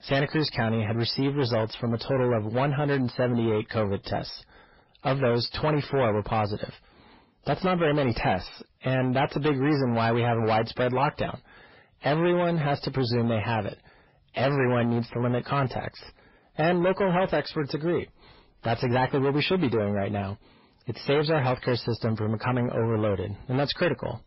Santa Cruz County had received results from a total of 178 COVID tests. Of those, 24 were positive. That's not very many tests, and that's a big reason why we have a widespread lockdown. Everyone has to presume they have it, everyone needs to limit contacts. And local health experts agree. That's exactly what we should be doing right now. It saves our healthcare system from becoming overloaded, and that's critical.